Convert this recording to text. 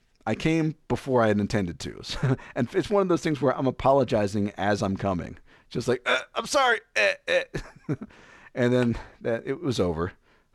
I came before I had intended to. and it's one of those things where I'm apologizing as I'm coming. Just like, uh, I'm sorry. Uh, uh. and then that it was over.